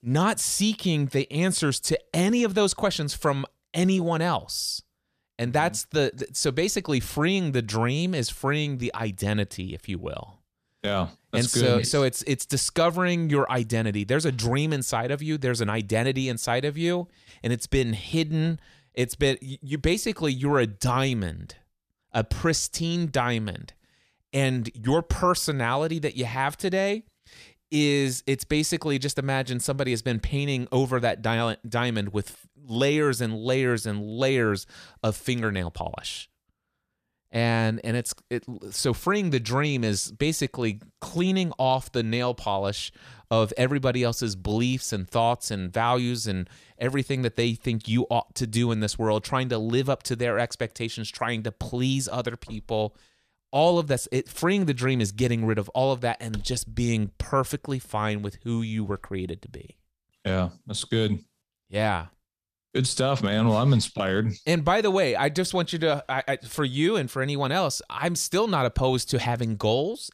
not seeking the answers to any of those questions from anyone else and that's the, the so basically freeing the dream is freeing the identity if you will yeah that's and good. So, so it's it's discovering your identity there's a dream inside of you there's an identity inside of you and it's been hidden it's been you, you basically you're a diamond a pristine diamond, and your personality that you have today is it's basically just imagine somebody has been painting over that diamond with layers and layers and layers of fingernail polish. And, and it's it, so freeing the dream is basically cleaning off the nail polish of everybody else's beliefs and thoughts and values and everything that they think you ought to do in this world, trying to live up to their expectations, trying to please other people. All of this, it, freeing the dream is getting rid of all of that and just being perfectly fine with who you were created to be. Yeah, that's good. Yeah good stuff man well i'm inspired and by the way i just want you to I, I, for you and for anyone else i'm still not opposed to having goals